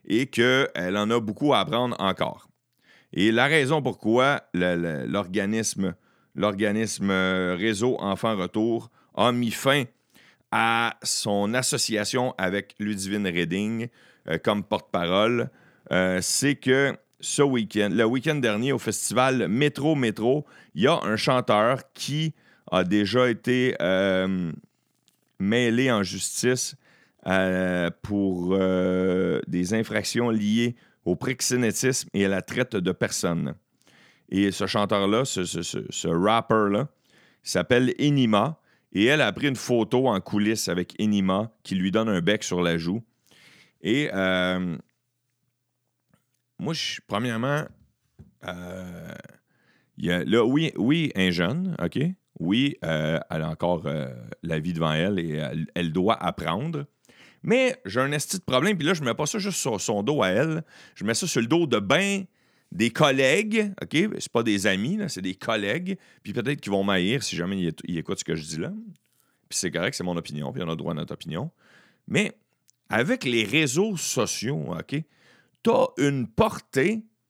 et qu'elle en a beaucoup à apprendre encore. Et la raison pourquoi le, le, l'organisme, l'organisme Réseau Enfant Retour a mis fin à son association avec Ludivine Reding euh, comme porte-parole, euh, c'est que ce week-end, le week-end dernier, au festival Métro Métro, il y a un chanteur qui a déjà été euh, mêlé en justice. Euh, pour euh, des infractions liées au proxénétisme et à la traite de personnes. Et ce chanteur-là, ce, ce, ce, ce rapper là s'appelle Enima. Et elle a pris une photo en coulisses avec Enima qui lui donne un bec sur la joue. Et euh, moi, premièrement, euh, y a, là, oui, oui, un jeune, OK? Oui, euh, elle a encore euh, la vie devant elle et elle, elle doit apprendre. Mais j'ai un esti de problème, puis là, je ne mets pas ça juste sur son dos à elle. Je mets ça sur le dos de ben des collègues, OK? Ce pas des amis, là c'est des collègues. Puis peut-être qu'ils vont m'haïr si jamais ils écoutent ce que je dis là. Puis c'est correct, c'est mon opinion, puis on a droit à notre opinion. Mais avec les réseaux sociaux, OK, tu as une portée